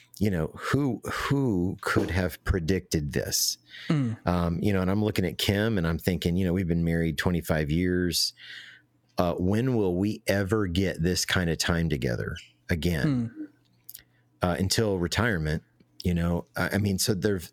you know, who who could have predicted this? Mm. Um, you know, and I'm looking at Kim and I'm thinking, you know, we've been married 25 years. Uh, when will we ever get this kind of time together again? Hmm. Uh, until retirement, you know? I, I mean, so